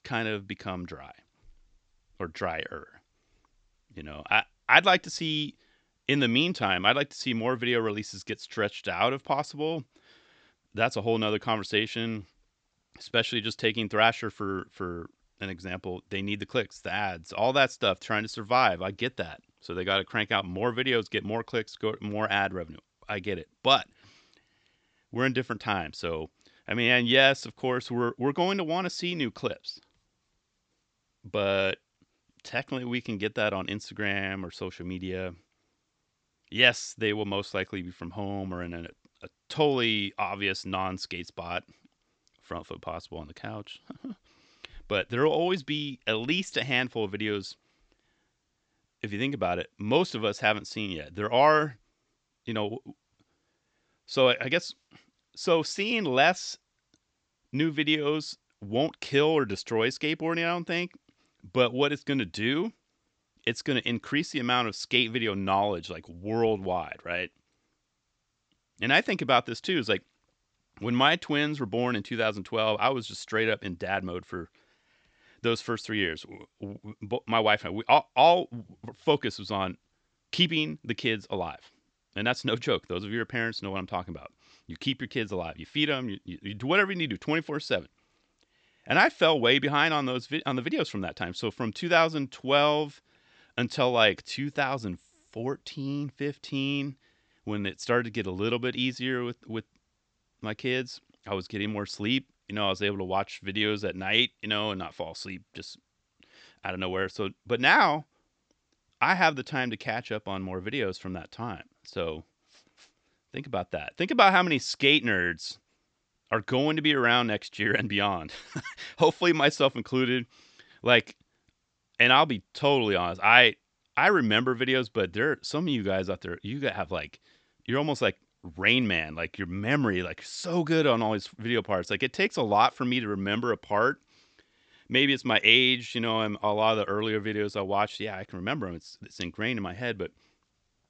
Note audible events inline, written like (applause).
kind of become dry or drier. You know, I, I'd like to see, in the meantime, I'd like to see more video releases get stretched out if possible. That's a whole nother conversation. Especially just taking Thrasher for, for an example, they need the clicks, the ads, all that stuff, trying to survive. I get that. So they got to crank out more videos, get more clicks, go, more ad revenue. I get it. But we're in different times. So, I mean, and yes, of course, we're, we're going to want to see new clips. But technically, we can get that on Instagram or social media. Yes, they will most likely be from home or in a, a totally obvious non skate spot front foot possible on the couch. (laughs) but there'll always be at least a handful of videos. If you think about it, most of us haven't seen yet. There are you know so I guess so seeing less new videos won't kill or destroy skateboarding I don't think. But what it's going to do, it's going to increase the amount of skate video knowledge like worldwide, right? And I think about this too is like when my twins were born in 2012, I was just straight up in dad mode for those first three years. My wife and I we all, all focus was on keeping the kids alive, and that's no joke. Those of you who are parents know what I'm talking about. You keep your kids alive. You feed them. You, you, you do whatever you need to, 24 seven. And I fell way behind on those on the videos from that time. So from 2012 until like 2014, 15, when it started to get a little bit easier with with my kids i was getting more sleep you know i was able to watch videos at night you know and not fall asleep just out of nowhere so but now i have the time to catch up on more videos from that time so think about that think about how many skate nerds are going to be around next year and beyond (laughs) hopefully myself included like and i'll be totally honest i i remember videos but there are some of you guys out there you have like you're almost like rain man like your memory like so good on all these video parts like it takes a lot for me to remember a part maybe it's my age you know I'm a lot of the earlier videos I watched yeah I can remember them. It's, it's ingrained in my head but